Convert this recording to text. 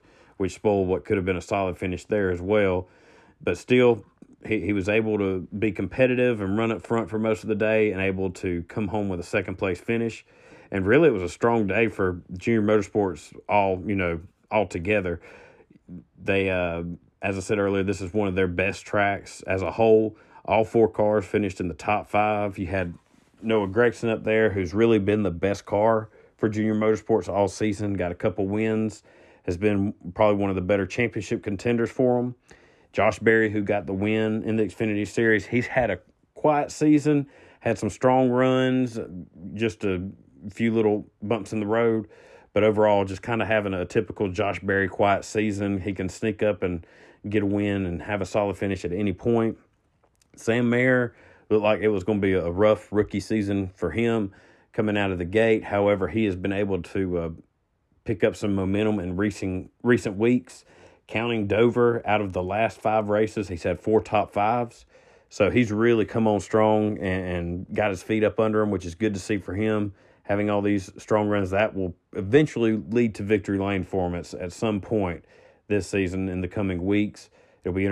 which spoiled what could have been a solid finish there as well but still he, he was able to be competitive and run up front for most of the day and able to come home with a second place finish and really it was a strong day for junior motorsports all you know all together they uh as i said earlier this is one of their best tracks as a whole all four cars finished in the top five. You had Noah Gregson up there, who's really been the best car for Junior Motorsports all season, got a couple wins, has been probably one of the better championship contenders for him. Josh Berry, who got the win in the Xfinity Series, he's had a quiet season, had some strong runs, just a few little bumps in the road, but overall, just kind of having a typical Josh Berry quiet season. He can sneak up and get a win and have a solid finish at any point. Sam Mayer looked like it was going to be a rough rookie season for him coming out of the gate. However, he has been able to uh, pick up some momentum in recent recent weeks. Counting Dover out of the last five races, he's had four top fives, so he's really come on strong and, and got his feet up under him, which is good to see for him. Having all these strong runs that will eventually lead to victory lane for him it's at some point this season in the coming weeks. It'll be